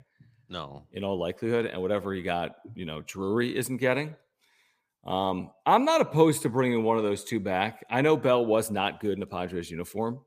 No, in all likelihood, and whatever he got, you know, Drury isn't getting. Um, I'm not opposed to bringing one of those two back. I know Bell was not good in a Padres uniform,